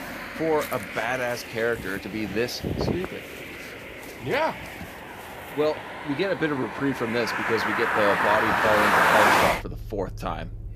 for a badass character to be this stupid. Yeah. Well, we get a bit of a reprieve from this because we get the body falling to hell shot for the fourth time.